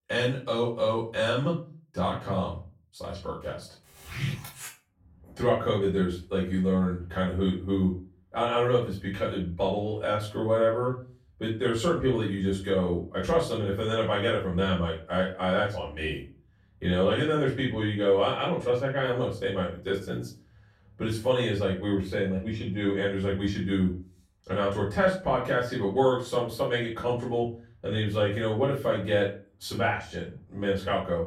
N-O-O-M dot com slash birdcast. Throughout COVID, there's like you learn kind of who who I, I don't know if it's because bubble esque or whatever, but there are certain people that you just go I trust them, and if and then if I get it from them, like I, I that's on me, you know. Like and then there's people you go I, I don't trust that guy, I'm gonna stay my distance. But it's funny as like we were saying like we should do Andrews like we should do an outdoor test podcast, see if it works, something something make it comfortable. And he was like, you know, what if I get. Sebastian Maniscalco